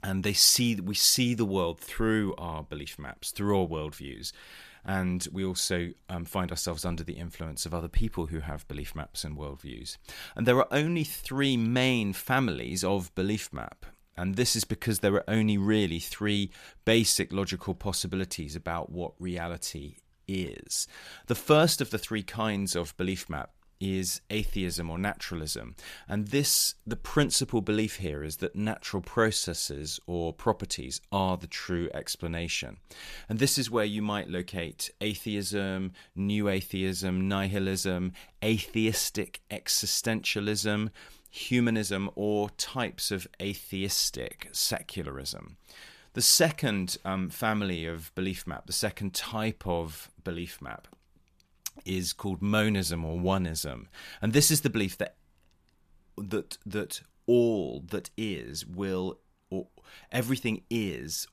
And they see we see the world through our belief maps, through our worldviews. And we also um, find ourselves under the influence of other people who have belief maps and worldviews. And there are only three main families of belief map. And this is because there are only really three basic logical possibilities about what reality is. Is. The first of the three kinds of belief map is atheism or naturalism, and this the principal belief here is that natural processes or properties are the true explanation. And this is where you might locate atheism, new atheism, nihilism, atheistic existentialism, humanism, or types of atheistic secularism. The second um, family of belief map, the second type of belief map is called monism or oneism. And this is the belief that, that that all that is will or everything is